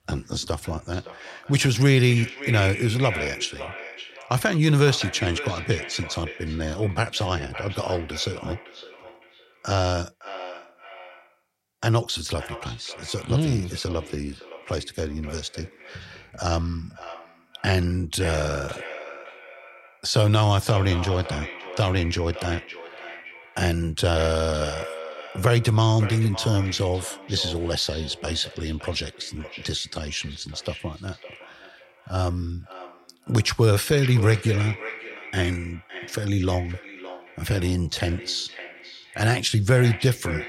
and, and stuff like that, which was really, you know, it was lovely actually. I found university had changed quite a bit since I'd been there, or perhaps I had. I'd got older certainly. Uh, and Oxford's a lovely place. It's a lovely. Yeah. It's a lovely place to go to university, um, and. Uh, so no i thoroughly enjoyed that thoroughly enjoyed that and uh, very demanding in terms of this is all essays basically and projects and dissertations and stuff like that um, which were fairly regular and fairly long and fairly intense and actually very different